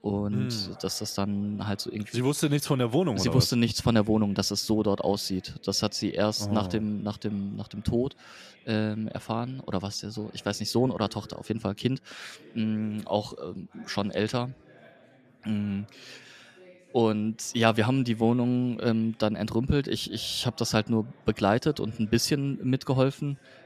Und hm. dass das dann halt so irgendwie. Sie wusste nichts von der Wohnung. Sie oder was? wusste nichts von der Wohnung, dass es so dort aussieht. Das hat sie erst oh. nach, dem, nach, dem, nach dem Tod ähm, erfahren. Oder was der so? Ich weiß nicht, Sohn oder Tochter, auf jeden Fall Kind. Mhm. Auch ähm, schon älter. Mhm. Und ja, wir haben die Wohnung ähm, dann entrümpelt. Ich, ich habe das halt nur begleitet und ein bisschen mitgeholfen,